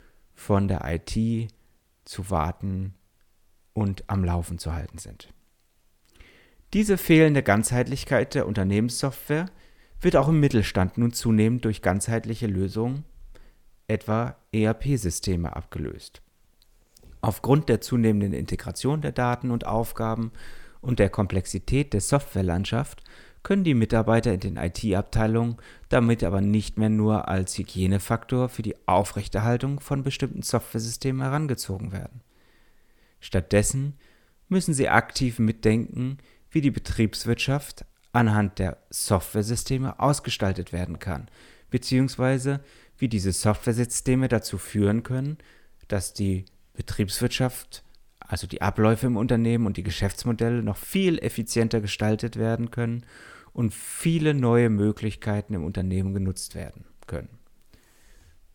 von der IT zu warten und am Laufen zu halten sind? Diese fehlende Ganzheitlichkeit der Unternehmenssoftware. Wird auch im Mittelstand nun zunehmend durch ganzheitliche Lösungen, etwa ERP-Systeme, abgelöst. Aufgrund der zunehmenden Integration der Daten und Aufgaben und der Komplexität der Softwarelandschaft können die Mitarbeiter in den IT-Abteilungen damit aber nicht mehr nur als Hygienefaktor für die Aufrechterhaltung von bestimmten Software-Systemen herangezogen werden. Stattdessen müssen sie aktiv mitdenken, wie die Betriebswirtschaft, Anhand der Softwaresysteme ausgestaltet werden kann, beziehungsweise wie diese Softwaresysteme dazu führen können, dass die Betriebswirtschaft, also die Abläufe im Unternehmen und die Geschäftsmodelle noch viel effizienter gestaltet werden können und viele neue Möglichkeiten im Unternehmen genutzt werden können.